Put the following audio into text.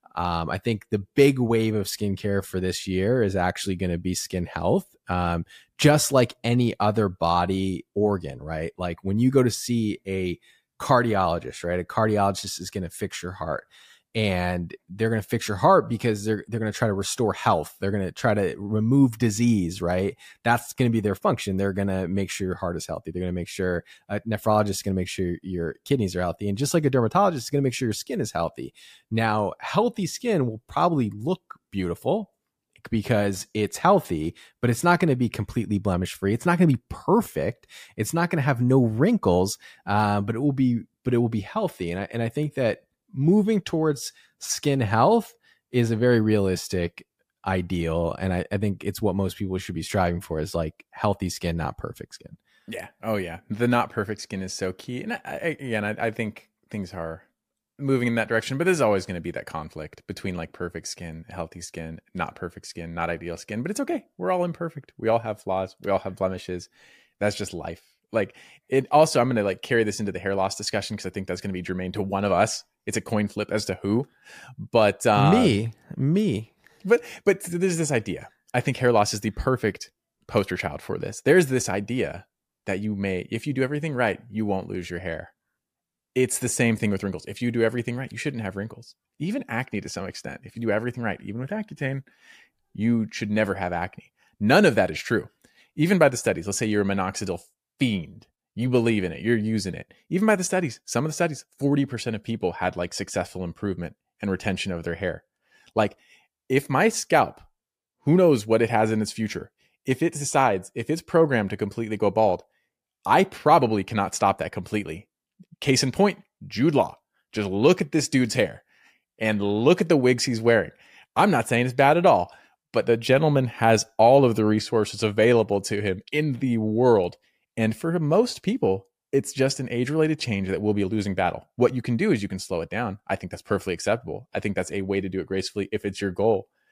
Um, I think the big wave of skincare for this year is actually going to be skin health, um, just like any other body organ, right? Like when you go to see a cardiologist, right? A cardiologist is going to fix your heart and they're gonna fix your heart because they're they're gonna try to restore health they're gonna try to remove disease right that's gonna be their function they're gonna make sure your heart is healthy they're gonna make sure a nephrologist is gonna make sure your kidneys are healthy and just like a dermatologist is gonna make sure your skin is healthy now healthy skin will probably look beautiful because it's healthy but it's not gonna be completely blemish free it's not gonna be perfect it's not gonna have no wrinkles uh, but it will be but it will be healthy and i, and I think that Moving towards skin health is a very realistic ideal. And I, I think it's what most people should be striving for is like healthy skin, not perfect skin. Yeah. Oh, yeah. The not perfect skin is so key. And I, I, again, I, I think things are moving in that direction, but there's always going to be that conflict between like perfect skin, healthy skin, not perfect skin, not ideal skin. But it's okay. We're all imperfect. We all have flaws. We all have blemishes. That's just life. Like it also, I'm going to like carry this into the hair loss discussion because I think that's going to be germane to one of us. It's a coin flip as to who, but um, me, me. But, but there's this idea. I think hair loss is the perfect poster child for this. There's this idea that you may, if you do everything right, you won't lose your hair. It's the same thing with wrinkles. If you do everything right, you shouldn't have wrinkles, even acne to some extent. If you do everything right, even with Accutane, you should never have acne. None of that is true. Even by the studies, let's say you're a minoxidil. Fiend, you believe in it, you're using it. Even by the studies, some of the studies, 40% of people had like successful improvement and retention of their hair. Like, if my scalp, who knows what it has in its future, if it decides, if it's programmed to completely go bald, I probably cannot stop that completely. Case in point, Jude Law. Just look at this dude's hair and look at the wigs he's wearing. I'm not saying it's bad at all, but the gentleman has all of the resources available to him in the world. And for most people, it's just an age related change that will be a losing battle. What you can do is you can slow it down. I think that's perfectly acceptable. I think that's a way to do it gracefully if it's your goal,